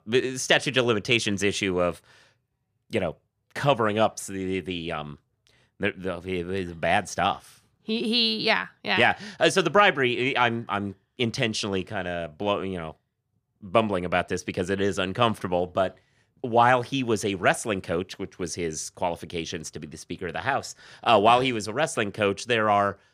uh, statute of limitations issue of you know covering up the the the, um, the, the, the bad stuff? He, he yeah yeah yeah. Uh, so the bribery. I'm I'm intentionally kind of you know bumbling about this because it is uncomfortable. But while he was a wrestling coach, which was his qualifications to be the speaker of the house, uh, while he was a wrestling coach, there are.